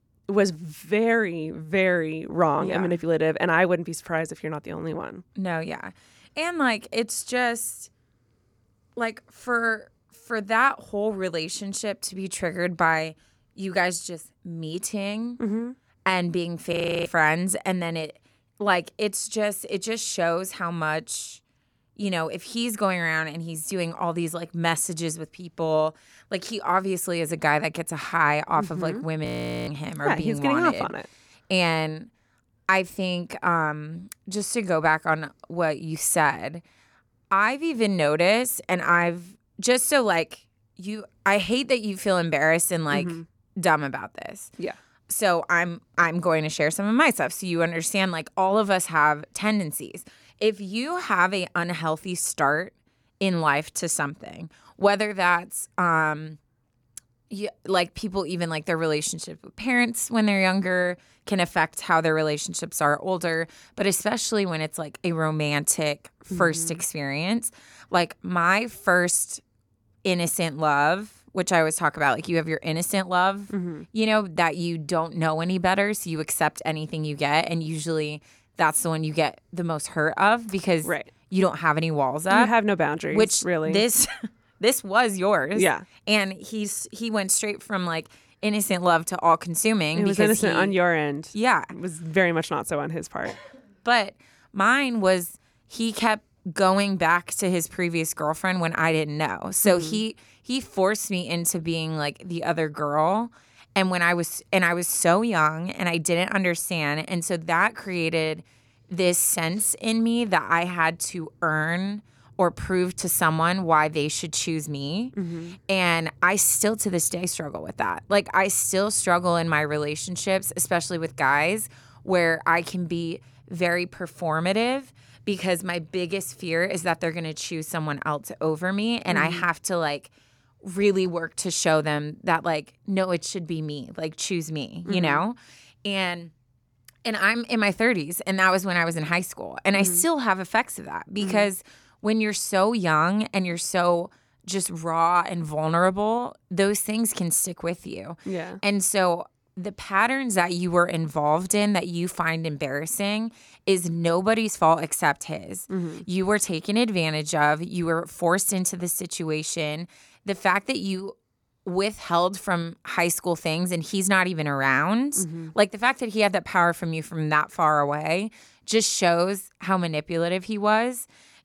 was very, very wrong yeah. and manipulative. and I wouldn't be surprised if you're not the only one, no, yeah. And like it's just like for for that whole relationship to be triggered by you guys just meeting mhm and being family friends and then it like it's just it just shows how much you know if he's going around and he's doing all these like messages with people like he obviously is a guy that gets a high off mm-hmm. of like women wanting him or yeah, being he's wanted off on it. and i think um just to go back on what you said i've even noticed and i've just so like you i hate that you feel embarrassed and like mm-hmm. dumb about this yeah so I'm I'm going to share some of my stuff so you understand like all of us have tendencies. If you have a unhealthy start in life to something, whether that's um, you, like people even like their relationship with parents when they're younger can affect how their relationships are older, but especially when it's like a romantic first mm-hmm. experience, like my first innocent love. Which I always talk about. Like you have your innocent love, mm-hmm. you know, that you don't know any better. So you accept anything you get. And usually that's the one you get the most hurt of because right. you don't have any walls up. You have no boundaries, which really this this was yours. Yeah. And he's he went straight from like innocent love to all consuming because was innocent he, on your end. Yeah. It Was very much not so on his part. but mine was he kept going back to his previous girlfriend when I didn't know. So mm-hmm. he he forced me into being like the other girl and when I was and I was so young and I didn't understand and so that created this sense in me that I had to earn or prove to someone why they should choose me. Mm-hmm. And I still to this day struggle with that. Like I still struggle in my relationships especially with guys where I can be very performative because my biggest fear is that they're going to choose someone else over me and mm-hmm. I have to like really work to show them that like no it should be me like choose me mm-hmm. you know and and I'm in my 30s and that was when I was in high school and mm-hmm. I still have effects of that because mm-hmm. when you're so young and you're so just raw and vulnerable those things can stick with you yeah and so the patterns that you were involved in that you find embarrassing is nobody's fault except his. Mm-hmm. You were taken advantage of, you were forced into the situation. The fact that you withheld from high school things and he's not even around, mm-hmm. like the fact that he had that power from you from that far away, just shows how manipulative he was